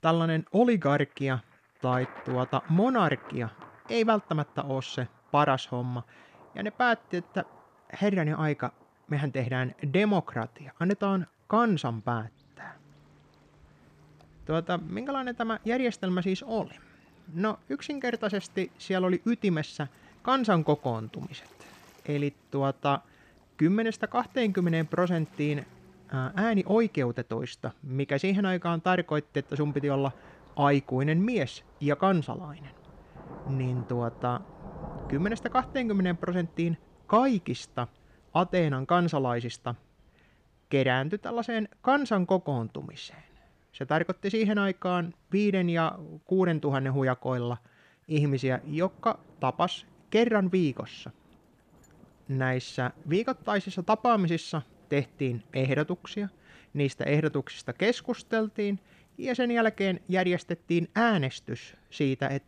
tällainen oligarkia tai tuota monarkia ei välttämättä ole se paras homma. Ja ne päätti, että herran aika, mehän tehdään demokratia, annetaan kansan päättää. Tuota, minkälainen tämä järjestelmä siis oli? No yksinkertaisesti siellä oli ytimessä kansan Eli tuota, 10-20 prosenttiin äänioikeutetuista, mikä siihen aikaan tarkoitti, että sun piti olla aikuinen mies ja kansalainen niin tuota, 10-20 prosenttiin kaikista Ateenan kansalaisista kerääntyi tällaiseen kansan kokoontumiseen. Se tarkoitti siihen aikaan viiden ja kuuden hujakoilla ihmisiä, jotka tapas kerran viikossa. Näissä viikoittaisissa tapaamisissa tehtiin ehdotuksia, niistä ehdotuksista keskusteltiin ja sen jälkeen järjestettiin äänestys siitä,